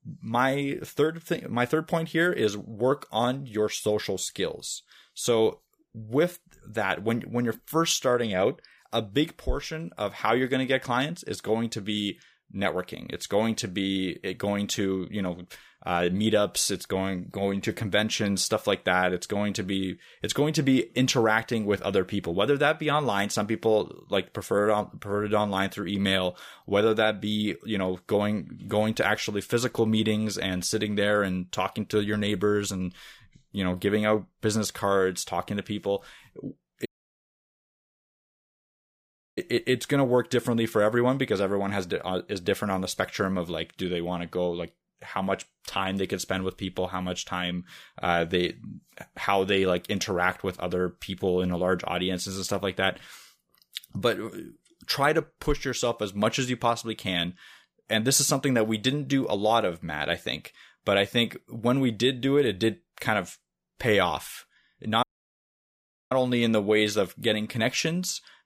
my third thing my third point here is work on your social skills so with that when when you're first starting out, a big portion of how you're going to get clients is going to be networking it's going to be it going to you know uh meetups it's going going to conventions stuff like that it's going to be it's going to be interacting with other people whether that be online some people like prefer it on prefer it online through email whether that be you know going going to actually physical meetings and sitting there and talking to your neighbors and you know giving out business cards talking to people it, it's going to work differently for everyone because everyone has uh, is different on the spectrum of like do they want to go like how much time they could spend with people, how much time uh, they, how they like interact with other people in a large audiences and stuff like that. But try to push yourself as much as you possibly can. And this is something that we didn't do a lot of, Matt. I think, but I think when we did do it, it did kind of pay off. Not only in the ways of getting connections,